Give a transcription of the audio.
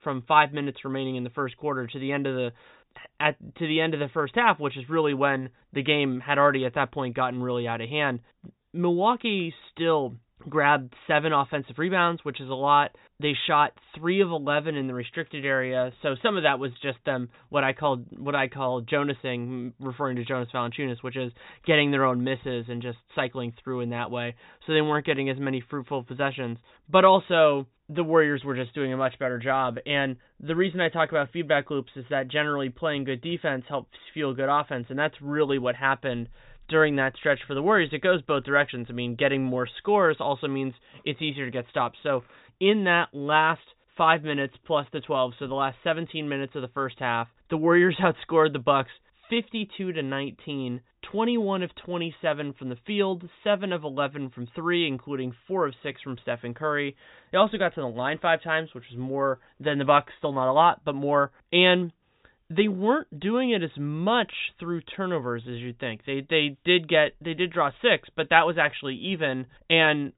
from 5 minutes remaining in the first quarter to the end of the at to the end of the first half which is really when the game had already at that point gotten really out of hand Milwaukee still Grabbed seven offensive rebounds, which is a lot. They shot three of eleven in the restricted area, so some of that was just them. What I called what I call Jonasing, referring to Jonas Valanciunas, which is getting their own misses and just cycling through in that way. So they weren't getting as many fruitful possessions. But also the Warriors were just doing a much better job. And the reason I talk about feedback loops is that generally playing good defense helps feel good offense, and that's really what happened. During that stretch for the Warriors, it goes both directions. I mean, getting more scores also means it's easier to get stops. So, in that last five minutes plus the twelve, so the last seventeen minutes of the first half, the Warriors outscored the Bucks fifty-two to nineteen. Twenty-one of twenty-seven from the field, seven of eleven from three, including four of six from Stephen Curry. They also got to the line five times, which is more than the Bucks. Still not a lot, but more and. They weren't doing it as much through turnovers as you'd think. They they did get they did draw six, but that was actually even, and